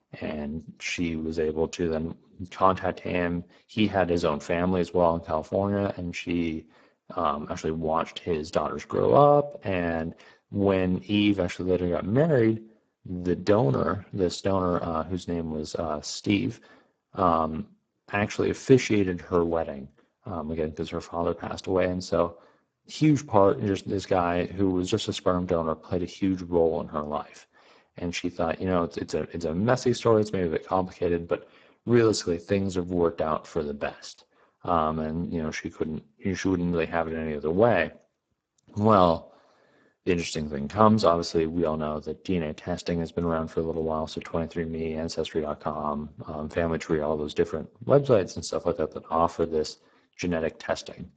and she was able to then contact him. He had his own family as well in California, and she um, actually watched his daughters grow up. And when Eve actually later got married, the donor, this donor uh, whose name was uh, Steve, um, actually officiated her wedding um, again because her father passed away, and so huge part in just this guy who was just a sperm donor played a huge role in her life and she thought you know it's, it's a it's a messy story it's maybe a bit complicated but realistically things have worked out for the best um, and you know she couldn't she wouldn't really have it any other way well the interesting thing comes obviously we all know that dna testing has been around for a little while so 23andme ancestry.com um, family tree all those different websites and stuff like that that offer this genetic testing